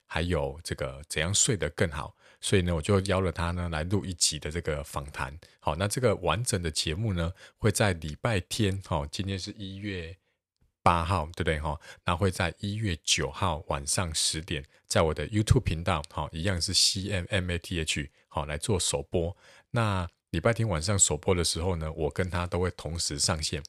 还有这个怎样睡得更好。所以呢，我就邀了他呢来录一集的这个访谈。好，那这个完整的节目呢，会在礼拜天，哈、哦，今天是一月八号，对不对？哈、哦，那会在一月九号晚上十点，在我的 YouTube 频道，哈、哦，一样是 CMMATH，好、哦、来做首播。那礼拜天晚上首播的时候呢，我跟他都会同时上线